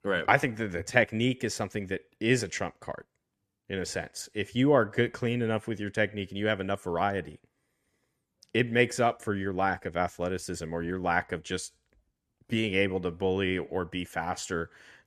I think that the technique is something that is a trump card in a sense. If you are good clean enough with your technique and you have enough variety. It makes up for your lack of athleticism or your lack of just being able to bully or be faster